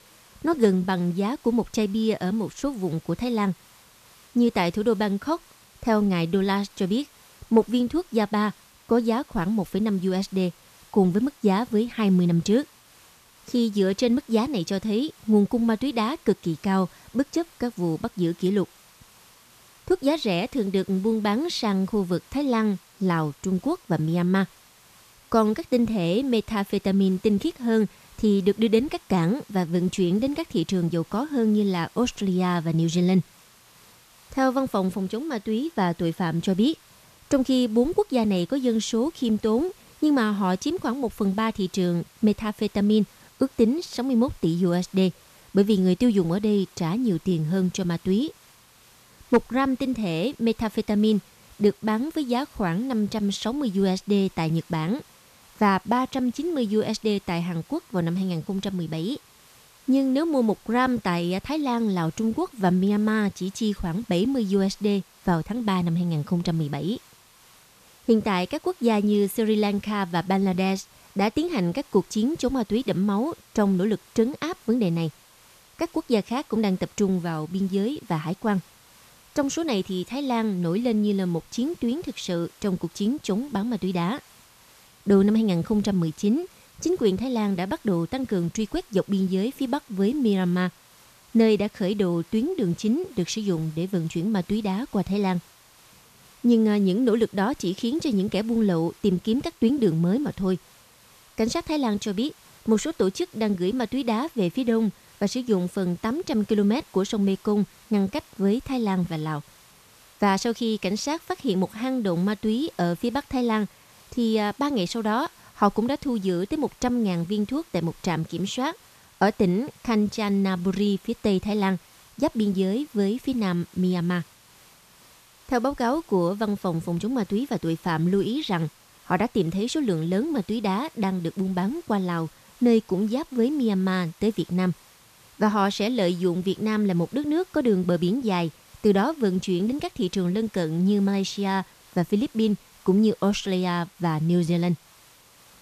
Nó gần bằng giá của một chai bia ở một số vùng của Thái Lan. Như tại thủ đô Bangkok, theo ngài Dollars cho biết, một viên thuốc da ba có giá khoảng 1,5 USD cùng với mức giá với 20 năm trước. Khi dựa trên mức giá này cho thấy, nguồn cung ma túy đá cực kỳ cao bất chấp các vụ bắt giữ kỷ lục. Thuốc giá rẻ thường được buôn bán sang khu vực Thái Lan, Lào, Trung Quốc và Myanmar. Còn các tinh thể methamphetamine tinh khiết hơn thì được đưa đến các cảng và vận chuyển đến các thị trường giàu có hơn như là Australia và New Zealand. Theo Văn phòng Phòng chống ma túy và tội phạm cho biết, trong khi bốn quốc gia này có dân số khiêm tốn, nhưng mà họ chiếm khoảng 1 phần 3 thị trường methamphetamine, ước tính 61 tỷ USD, bởi vì người tiêu dùng ở đây trả nhiều tiền hơn cho ma túy. Một gram tinh thể methamphetamine được bán với giá khoảng 560 USD tại Nhật Bản, và 390 USD tại Hàn Quốc vào năm 2017. Nhưng nếu mua 1 gram tại Thái Lan, Lào, Trung Quốc và Myanmar chỉ chi khoảng 70 USD vào tháng 3 năm 2017. Hiện tại, các quốc gia như Sri Lanka và Bangladesh đã tiến hành các cuộc chiến chống ma túy đẫm máu trong nỗ lực trấn áp vấn đề này. Các quốc gia khác cũng đang tập trung vào biên giới và hải quan. Trong số này, thì Thái Lan nổi lên như là một chiến tuyến thực sự trong cuộc chiến chống bán ma túy đá. Đầu năm 2019, chính quyền Thái Lan đã bắt đầu tăng cường truy quét dọc biên giới phía Bắc với Myanmar, nơi đã khởi độ tuyến đường chính được sử dụng để vận chuyển ma túy đá qua Thái Lan. Nhưng những nỗ lực đó chỉ khiến cho những kẻ buôn lậu tìm kiếm các tuyến đường mới mà thôi. Cảnh sát Thái Lan cho biết, một số tổ chức đang gửi ma túy đá về phía Đông và sử dụng phần 800 km của sông Mekong ngăn cách với Thái Lan và Lào. Và sau khi cảnh sát phát hiện một hang động ma túy ở phía Bắc Thái Lan, thì ba ngày sau đó, họ cũng đã thu giữ tới 100.000 viên thuốc tại một trạm kiểm soát ở tỉnh Kanchanaburi phía Tây Thái Lan, giáp biên giới với phía Nam Myanmar. Theo báo cáo của văn phòng phòng chống ma túy và tội phạm lưu ý rằng, họ đã tìm thấy số lượng lớn ma túy đá đang được buôn bán qua Lào, nơi cũng giáp với Myanmar tới Việt Nam. Và họ sẽ lợi dụng Việt Nam là một đất nước có đường bờ biển dài, từ đó vận chuyển đến các thị trường lân cận như Malaysia và Philippines cũng như Australia và New Zealand.